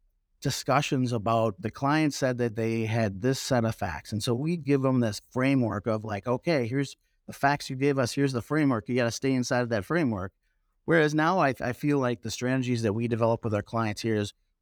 discussions about the client said that they had this set of facts and so we give them this framework of like okay here's the facts you gave us here's the framework you got to stay inside of that framework whereas now I, I feel like the strategies that we develop with our clients here is